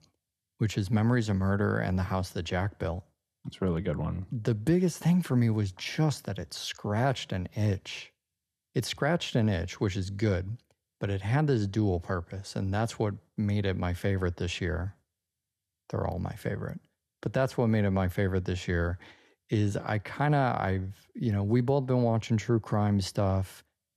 which is Memories of Murder and the House that Jack built. That's a really good one. The biggest thing for me was just that it scratched an itch. It scratched an itch, which is good. But it had this dual purpose, and that's what made it my favorite this year. They're all my favorite. But that's what made it my favorite this year. Is I kinda I've you know, we've both been watching true crime stuff.